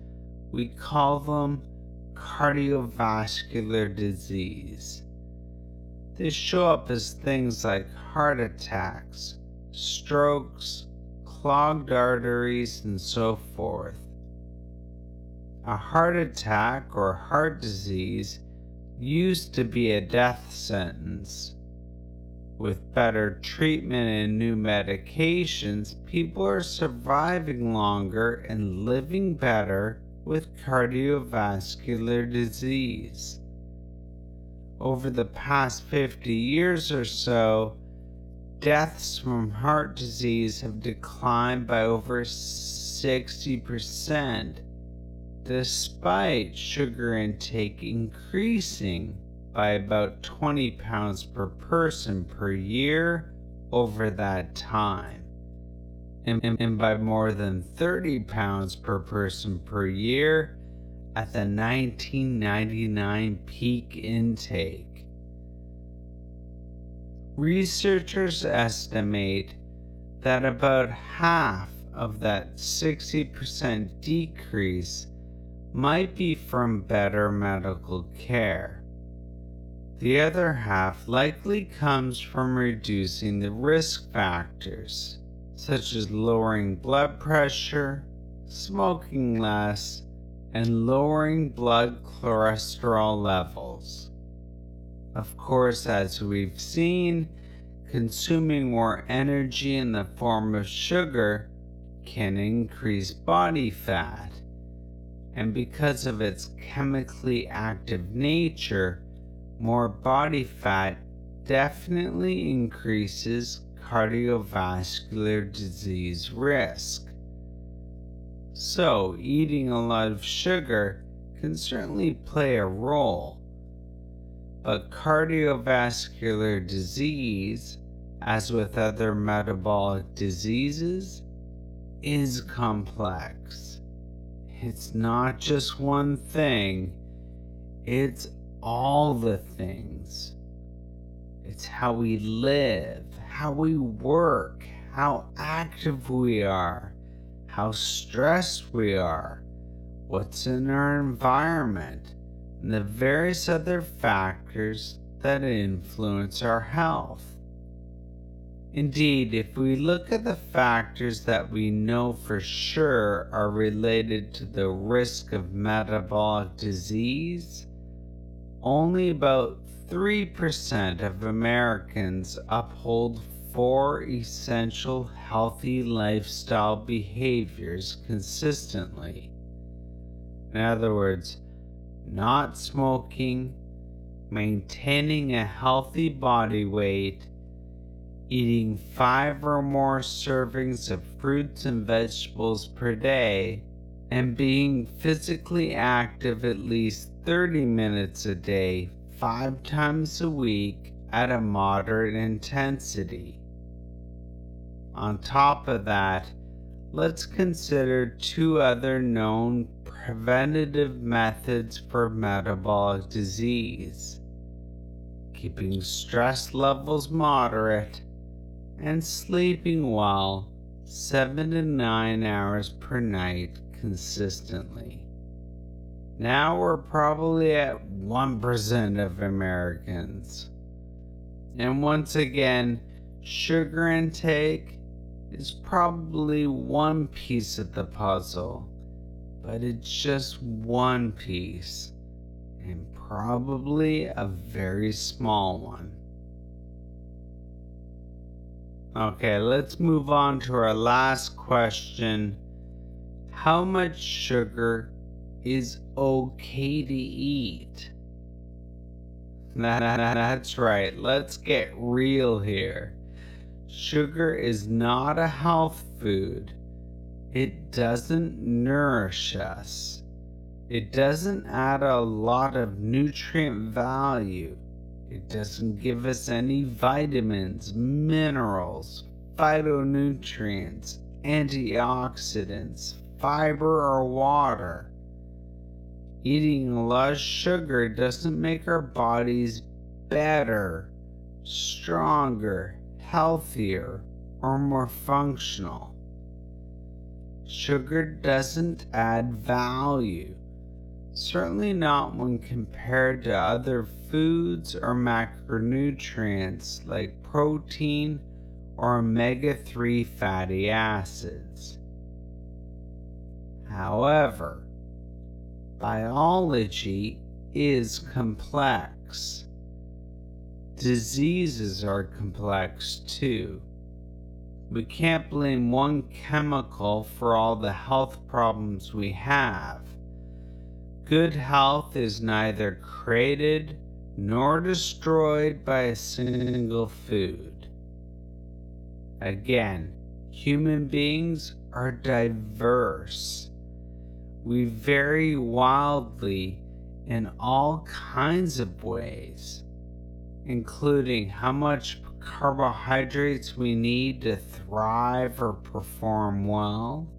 we call them cardiovascular disease they show up as things like heart attacks strokes clogged arteries and so forth a heart attack or heart disease used to be a death sentence with better treatment and new medications people are surviving longer and living better with cardiovascular disease over the past 50 years or so deaths from heart disease have declined by over 60% despite sugar intake increasing by about 20 pounds per person per year over that time, and by more than 30 pounds per person per year at the 1999 peak intake. Researchers estimate that about half of that 60% decrease might be from better medical care. The other half likely comes from reducing the risk factors, such as lowering blood pressure, smoking less, and lowering blood cholesterol levels. Of course, as we've seen, consuming more energy in the form of sugar can increase body fat, and because of its chemically active nature, more body fat. Definitely increases cardiovascular disease risk. So, eating a lot of sugar can certainly play a role. But cardiovascular disease, as with other metabolic diseases, is complex. It's not just one thing, it's all the things. It's how we live, how we work, how active we are, how stressed we are, what's in our environment, and the various other factors that influence our health. Indeed, if we look at the factors that we know for sure are related to the risk of metabolic disease, only about 3% of Americans uphold four essential healthy lifestyle behaviors consistently. In other words, not smoking, maintaining a healthy body weight, eating five or more servings of fruits and vegetables per day, and being physically active at least 30 minutes a day, five times a week at a moderate intensity. On top of that, let's consider two other known preventative methods for metabolic disease keeping stress levels moderate and sleeping well seven to nine hours per night consistently. Now we're probably at 1% of Americans. And once again, sugar intake is probably one piece of the puzzle, but it's just one piece and probably a very small one. Okay, let's move on to our last question How much sugar is okay to eat? That's right, let's get real here. Sugar is not a health food, it doesn't nourish us, it doesn't add a lot of nutrient value, it doesn't give us any vitamins, minerals, phytonutrients, antioxidants, fiber, or water. Eating a lot of sugar doesn't make our bodies better, stronger, healthier, or more functional. Sugar doesn't add value, certainly not when compared to other foods or macronutrients like protein or omega-3 fatty acids. However, biology is complex. Diseases are complex too. We can't blame one chemical for all the health problems we have. Good health is neither created nor destroyed by a single food. Again, human beings are diverse. We vary wildly in all kinds of ways, including how much carbohydrates we need to thrive or perform well,